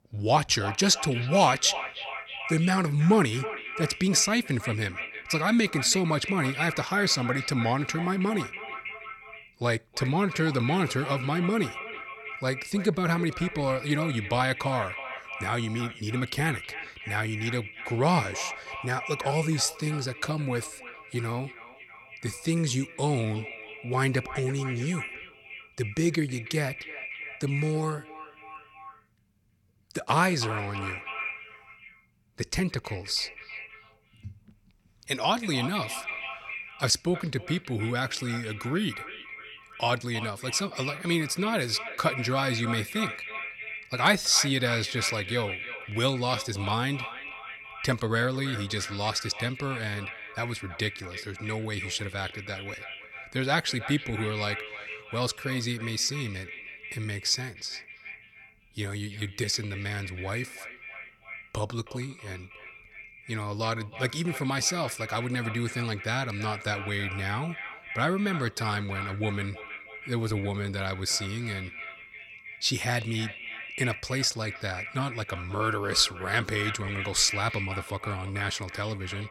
watcher just to watch the amount of money that's being siphoned from him it's like i'm making so much money i have to hire somebody to monitor my money like to monitor the monitor of my money like think about how many people are you know you buy a car now you need a mechanic now you need a garage now look all these things that come with you know the things you own wind up owning you the bigger you get the more the eyes are on you the tentacles and oddly enough, I've spoken to people who actually agreed. Oddly enough, like some, like I mean, it's not as cut and dry as you may think. Like I see it as just like, yo, Will lost his mind temporarily. He just lost his temper, and that was ridiculous. There's no way he should have acted that way. There's actually people who are like, well, as crazy it may seem, it it makes sense. You know, you you in the man's wife publicly and. You know, a lot of, like, even for myself, like, I would never do a thing like that. I'm not that way now. But I remember a time when a woman, there was a woman that I was seeing, and she had me in a place like that, not like a murderous rampage where I'm going to go slap a motherfucker on national television,